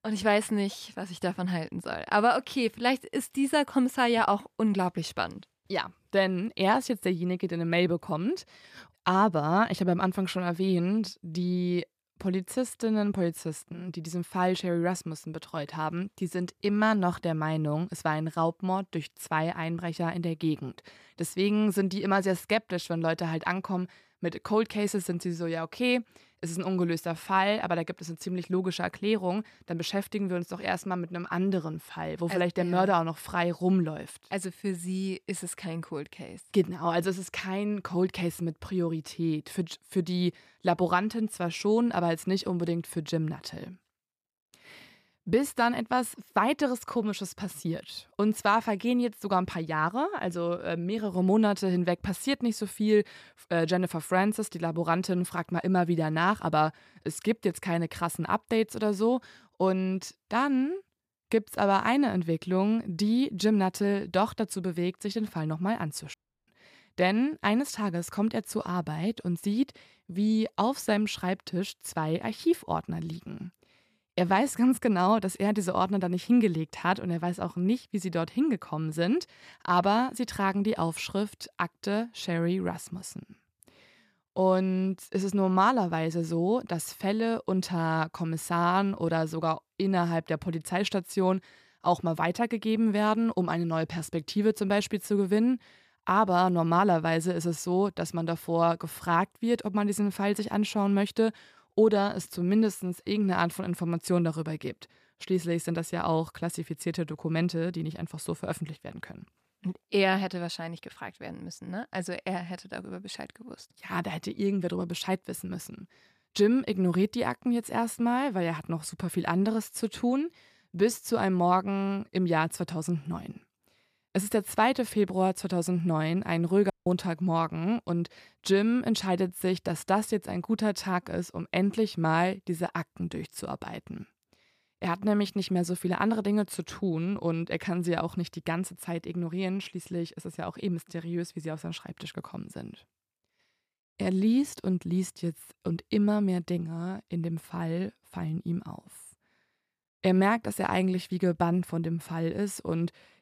Und ich weiß nicht, was ich davon halten soll. Aber okay, vielleicht ist dieser Kommissar ja auch unglaublich spannend. Ja, denn er ist jetzt derjenige, der eine Mail bekommt. Aber ich habe am Anfang schon erwähnt, die... Polizistinnen und Polizisten, die diesen Fall Sherry Rasmussen betreut haben, die sind immer noch der Meinung, es war ein Raubmord durch zwei Einbrecher in der Gegend. Deswegen sind die immer sehr skeptisch, wenn Leute halt ankommen mit Cold Cases sind sie so, ja, okay, es ist ein ungelöster Fall, aber da gibt es eine ziemlich logische Erklärung, dann beschäftigen wir uns doch erstmal mit einem anderen Fall, wo also, vielleicht der Mörder auch noch frei rumläuft. Also für sie ist es kein Cold Case. Genau, also es ist kein Cold Case mit Priorität. Für, für die Laborantin zwar schon, aber jetzt nicht unbedingt für Jim Nuttall bis dann etwas weiteres Komisches passiert. Und zwar vergehen jetzt sogar ein paar Jahre, also mehrere Monate hinweg passiert nicht so viel. Jennifer Francis, die Laborantin, fragt mal immer wieder nach, aber es gibt jetzt keine krassen Updates oder so. Und dann gibt es aber eine Entwicklung, die Jim Nuttel doch dazu bewegt, sich den Fall nochmal anzuschauen. Denn eines Tages kommt er zur Arbeit und sieht, wie auf seinem Schreibtisch zwei Archivordner liegen. Er weiß ganz genau, dass er diese Ordner da nicht hingelegt hat, und er weiß auch nicht, wie sie dort hingekommen sind. Aber sie tragen die Aufschrift "Akte Sherry Rasmussen". Und es ist normalerweise so, dass Fälle unter Kommissaren oder sogar innerhalb der Polizeistation auch mal weitergegeben werden, um eine neue Perspektive zum Beispiel zu gewinnen. Aber normalerweise ist es so, dass man davor gefragt wird, ob man diesen Fall sich anschauen möchte oder es zumindest irgendeine Art von Information darüber gibt. Schließlich sind das ja auch klassifizierte Dokumente, die nicht einfach so veröffentlicht werden können. Er hätte wahrscheinlich gefragt werden müssen, ne? Also er hätte darüber Bescheid gewusst. Ja, da hätte irgendwer darüber Bescheid wissen müssen. Jim ignoriert die Akten jetzt erstmal, weil er hat noch super viel anderes zu tun, bis zu einem Morgen im Jahr 2009. Es ist der 2. Februar 2009, ein ruhiger Montagmorgen und Jim entscheidet sich, dass das jetzt ein guter Tag ist, um endlich mal diese Akten durchzuarbeiten. Er hat nämlich nicht mehr so viele andere Dinge zu tun und er kann sie auch nicht die ganze Zeit ignorieren, schließlich ist es ja auch eben eh mysteriös, wie sie auf seinem Schreibtisch gekommen sind. Er liest und liest jetzt und immer mehr Dinge in dem Fall fallen ihm auf. Er merkt, dass er eigentlich wie gebannt von dem Fall ist und